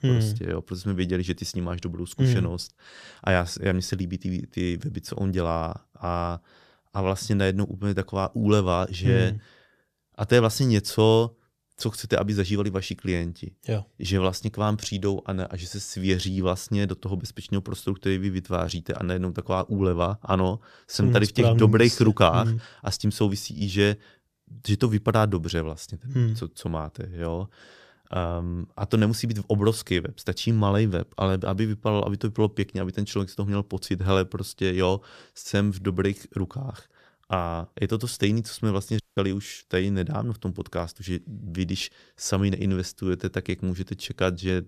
Mm. Prostě protože jsme věděli, že ty s ním máš dobrou zkušenost. Mm. A já, já mi se líbí ty, ty weby, co on dělá. A, a vlastně najednou úplně taková úleva, že. Mm. A to je vlastně něco, co chcete, aby zažívali vaši klienti. Jo. Že vlastně k vám přijdou a, ne, a že se svěří vlastně do toho bezpečného prostoru, který vy vytváříte. A najednou taková úleva, ano, jsem mm, tady v těch správný, dobrých si. rukách. Mm. A s tím souvisí i, že. Že to vypadá dobře, vlastně, ten, hmm. co, co máte. jo um, A to nemusí být obrovský web, stačí malý web, ale aby vypadalo, aby to vypadalo pěkně, aby ten člověk si to měl pocit, hele, prostě, jo jsem v dobrých rukách. A je to to stejné, co jsme vlastně říkali už tady nedávno v tom podcastu, že vy, když sami neinvestujete, tak jak můžete čekat, že